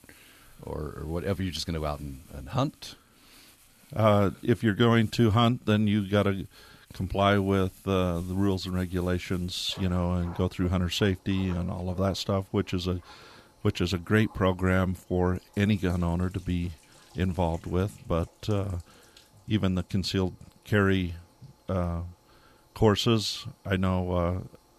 or or whatever, you're just going to go out and, and hunt. Uh, if you're going to hunt, then you got to. Comply with uh, the rules and regulations you know, and go through hunter safety and all of that stuff, which is a which is a great program for any gun owner to be involved with but uh even the concealed carry uh courses i know uh